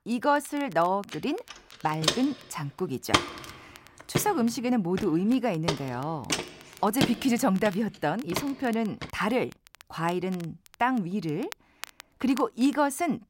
이것을 넣어 끓인 맑은 장국이죠. 추석 음식에는 모두 의미가 있는데요. 어제 비키즈 정답이었던 이 송편은 달을, 과일은 땅 위를, 그리고 이것은